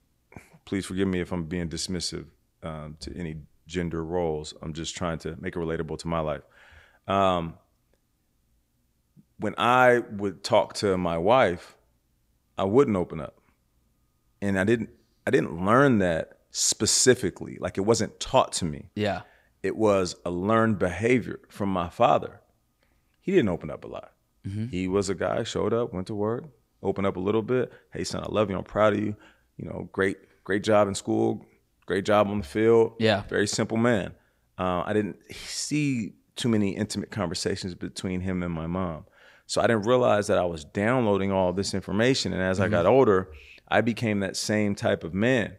please forgive me if i'm being dismissive um, to any gender roles i'm just trying to make it relatable to my life um, when i would talk to my wife i wouldn't open up and i didn't i didn't learn that specifically like it wasn't taught to me yeah it was a learned behavior from my father he didn't open up a lot mm-hmm. he was a guy showed up went to work opened up a little bit hey son i love you i'm proud of you you know great Great job in school, great job on the field. Yeah. Very simple man. Uh, I didn't see too many intimate conversations between him and my mom. So I didn't realize that I was downloading all this information. And as mm-hmm. I got older, I became that same type of man.